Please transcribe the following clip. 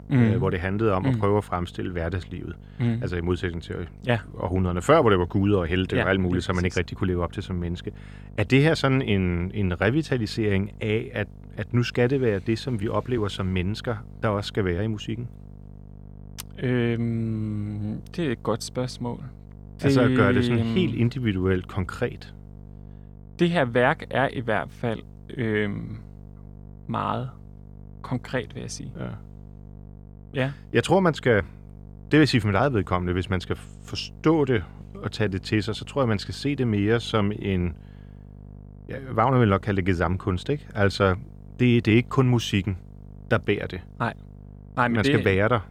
mm. øh, hvor det handlede om at mm. prøve at fremstille hverdagslivet. Mm. Altså i modsætning til ja. århundrederne før, hvor det var gude og held, og ja, alt muligt, som man precis. ikke rigtig kunne leve op til som menneske. Er det her sådan en, en revitalisering af, at, at nu skal det være det, som vi oplever som mennesker, der også skal være i musikken? Øhm, det er et godt spørgsmål. Det, altså at gøre det sådan øhm, helt individuelt konkret? Det her værk er i hvert fald øhm, meget konkret, vil jeg sige. Ja. ja. Jeg tror, man skal, det vil jeg sige for mit eget vedkommende, hvis man skal forstå det og tage det til sig, så tror jeg, man skal se det mere som en, ja, Wagner vil nok kalde det ikke? Altså, det, det er ikke kun musikken, der bærer det. Nej. Nej, men man det, skal være der. det, være